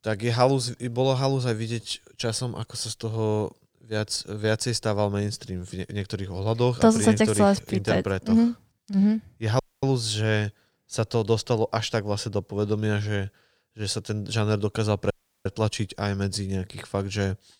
Tak je halus, bolo halus aj vidieť časom, ako sa z toho viac, viacej stával mainstream v, nie, v niektorých ohľadoch to a pri sa niektorých interpretoch. Mm-hmm. Je halus, že sa to dostalo až tak vlastne do povedomia, že, že sa ten žáner dokázal pretlačiť aj medzi nejakých fakt, že